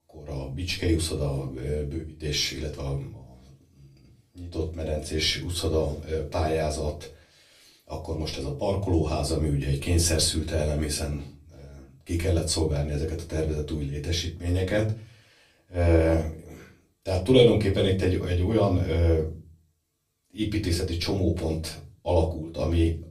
a bicskei úszoda bővítés, illetve a, nyitott medencés úszoda pályázat, akkor most ez a parkolóház, ami ugye egy kényszer szült elem, hiszen ki kellett szolgálni ezeket a tervezett új létesítményeket. Tehát tulajdonképpen itt egy, egy olyan építészeti csomópont alakult, ami,